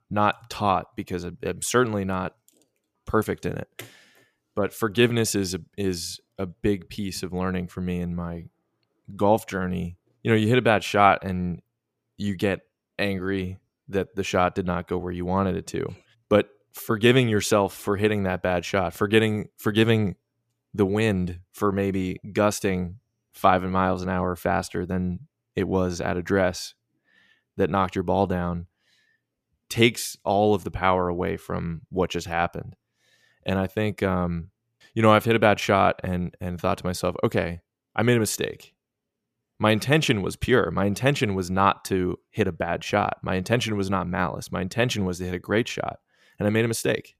not taught because I'm, I'm certainly not perfect in it. But forgiveness is a is a big piece of learning for me in my golf journey. You know, you hit a bad shot and you get angry that the shot did not go where you wanted it to. Forgiving yourself for hitting that bad shot, forgetting, forgiving the wind for maybe gusting five miles an hour faster than it was at a dress that knocked your ball down takes all of the power away from what just happened. And I think, um, you know, I've hit a bad shot and, and thought to myself, okay, I made a mistake. My intention was pure. My intention was not to hit a bad shot, my intention was not malice, my intention was to hit a great shot. And I made a mistake.